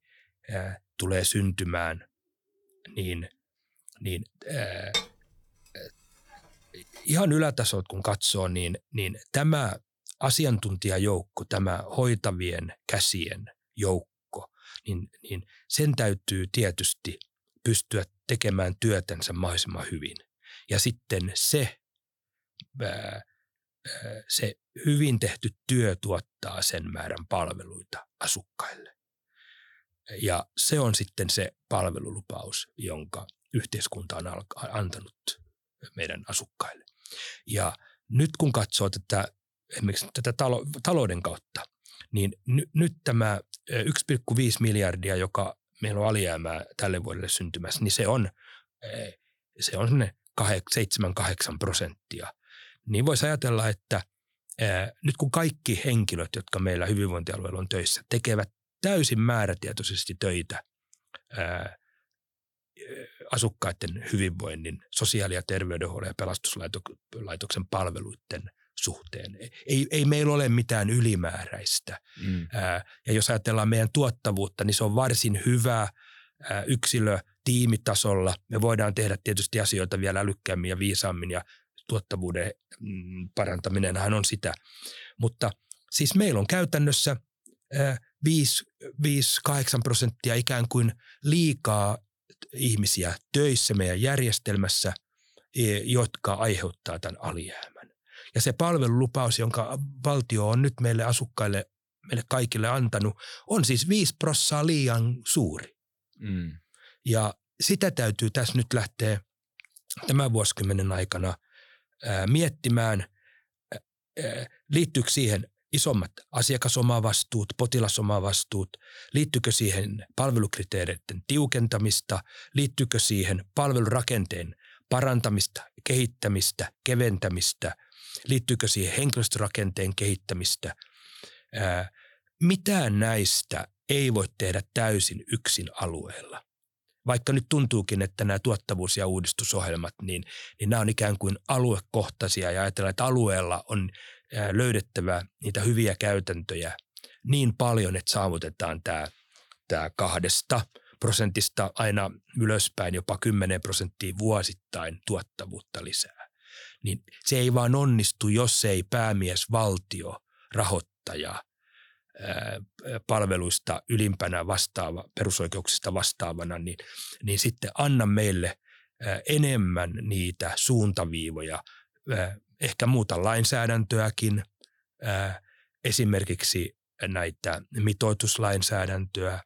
tulee syntymään, niin, niin ää, ihan ylätasot kun katsoo, niin, niin tämä asiantuntijajoukko, tämä hoitavien käsien joukko, niin, niin sen täytyy tietysti pystyä tekemään työtänsä mahdollisimman hyvin. Ja sitten se, ää, ää, se hyvin tehty työ tuottaa sen määrän palveluita asukkaille. Ja se on sitten se palvelulupaus, jonka yhteiskunta on antanut meidän asukkaille. Ja nyt kun katsoo tätä, tätä talouden kautta, niin nyt tämä 1,5 miljardia, joka meillä on alijäämää tälle vuodelle syntymässä, niin se on se on 7-8 prosenttia. Niin voisi ajatella, että nyt kun kaikki henkilöt, jotka meillä hyvinvointialueella on töissä, tekevät, täysin määrätietoisesti töitä asukkaiden hyvinvoinnin, sosiaali- ja terveydenhuollon ja pelastuslaitoksen palveluiden suhteen. Ei, ei meillä ole mitään ylimääräistä. Mm. Ja jos ajatellaan meidän tuottavuutta, niin se on varsin hyvä yksilö tiimitasolla. Me voidaan tehdä tietysti asioita vielä älykkäämmin ja viisaammin ja tuottavuuden parantaminen on sitä, mutta siis meillä on käytännössä – 5-8 prosenttia ikään kuin liikaa ihmisiä töissä meidän järjestelmässä, jotka aiheuttaa tämän alijäämän. Ja se palvelulupaus, jonka valtio on nyt meille asukkaille, meille kaikille antanut, on siis 5 prosenttia liian suuri. Mm. Ja sitä täytyy tässä nyt lähteä tämän vuosikymmenen aikana miettimään, liittyykö siihen – Isommat asiakasoma-vastuut, potilasoma liittyykö siihen palvelukriteereiden tiukentamista, liittyykö siihen palvelurakenteen parantamista, kehittämistä, keventämistä, liittyykö siihen henkilöstörakenteen kehittämistä. Ää, mitään näistä ei voi tehdä täysin yksin alueella. Vaikka nyt tuntuukin, että nämä tuottavuus- ja uudistusohjelmat, niin, niin nämä on ikään kuin aluekohtaisia ja ajatellaan, että alueella on löydettävää niitä hyviä käytäntöjä niin paljon, että saavutetaan tämä, tämä kahdesta prosentista aina ylöspäin jopa 10 prosenttia vuosittain tuottavuutta lisää. Niin se ei vaan onnistu, jos ei päämies, valtio, rahoittaja, palveluista ylimpänä vastaava, perusoikeuksista vastaavana, niin, niin sitten anna meille enemmän niitä suuntaviivoja, Ehkä muuta lainsäädäntöäkin, esimerkiksi näitä mitoituslainsäädäntöä